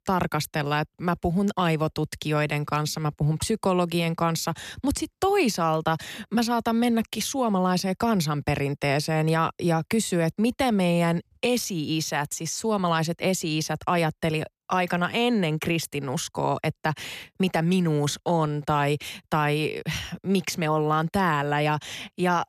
tarkastella. että mä puhun aivotutkijoiden kanssa, mä puhun psykologien kanssa, mutta sitten toisaalta mä saatan mennäkin suomalaiseen kansanperinteeseen ja, ja kysyä, että miten meidän esi siis suomalaiset esi-isät ajatteli aikana ennen kristinuskoa, että mitä minuus on tai, tai miksi me ollaan täällä. Ja, ja,